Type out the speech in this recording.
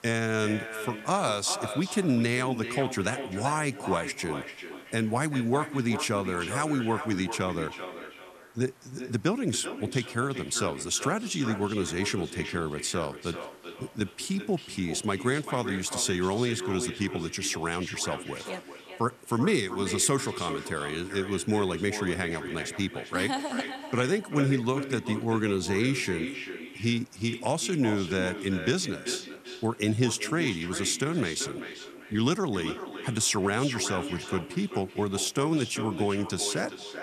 and for us if we can nail the culture that why question and why we work with each other and how we work with each other the the buildings will take care of themselves the strategy of the organization will take care of itself but the, the people piece my grandfather used to say you're only as good as the people that you surround yourself with yep. for for me it was a social commentary it was more like make sure you hang out with nice people right but i think when he looked at the organization he, he also knew that in business or in his trade he was a stonemason you literally had to surround yourself with good people or the stone that you were going to set